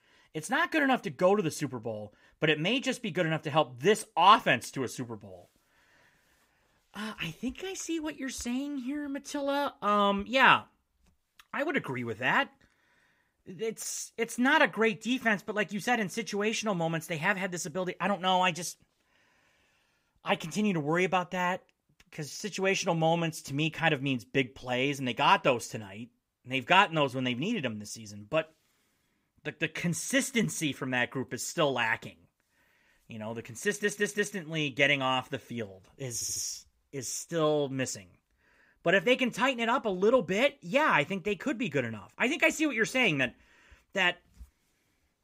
It's not good enough to go to the Super Bowl, but it may just be good enough to help this offense to a Super Bowl. Uh, I think I see what you're saying here, Matilla. Um, yeah, I would agree with that it's it's not a great defense but like you said in situational moments they have had this ability i don't know i just i continue to worry about that cuz situational moments to me kind of means big plays and they got those tonight and they've gotten those when they've needed them this season but the the consistency from that group is still lacking you know the consistently getting off the field is is still missing but if they can tighten it up a little bit yeah i think they could be good enough i think i see what you're saying that that